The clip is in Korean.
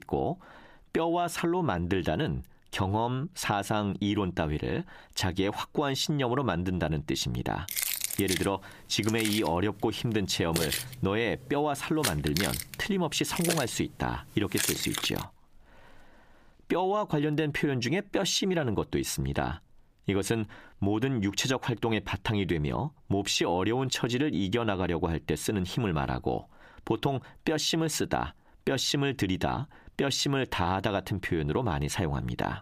뼈와 살로 만들다는 경험, 사상, 이론 따위를 자기의 확고한 신념으로 만든다는 뜻입니다. 예를 들어, 지금의 이 어렵고 힘든 체험을 너의 뼈와 살로 만들면 틀림없이 성공할 수 있다. 이렇게 쓸수 있죠. 뼈와 관련된 표현 중에 뼈심이라는 것도 있습니다. 이것은 모든 육체적 활동의 바탕이 되며 몹시 어려운 처지를 이겨나가려고 할때 쓰는 힘을 말하고, 보통 뼈심을 쓰다, 뼈심을 들이다, 뼈심을 다하다 같은 표현으로 많이 사용합니다.